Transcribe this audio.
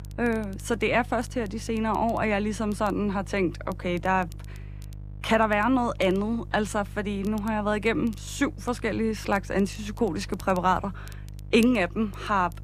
Så det er først her de senere år, at jeg ligesom sådan har tænkt, okay, der kan der være noget andet, altså fordi nu har jeg været igennem syv forskellige slags antipsykotiske præparater, ingen af dem har, har